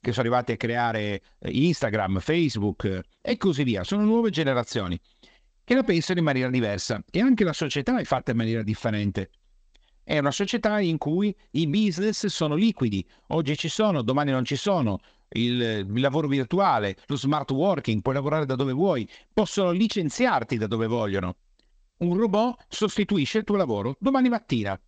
che sono arrivate a creare Instagram, Facebook e così via. Sono nuove generazioni che la pensano in maniera diversa e anche la società è fatta in maniera differente. È una società in cui i business sono liquidi oggi ci sono, domani non ci sono. Il lavoro virtuale, lo smart working, puoi lavorare da dove vuoi, possono licenziarti da dove vogliono. Un robot sostituisce il tuo lavoro. Domani mattina,